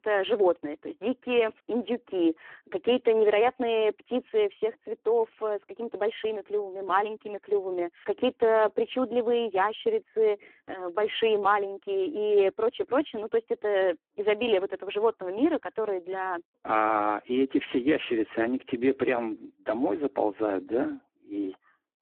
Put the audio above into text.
животные, то есть дикие индюки, какие-то невероятные птицы всех цветов с какими-то большими клювами, маленькими клювами, какие-то причудливые ящерицы, большие, маленькие и прочее, прочее. Ну, то есть это... Изобилие вот этого животного мира, который для... А, и эти все ящерицы, они к тебе прям домой заползают, да? И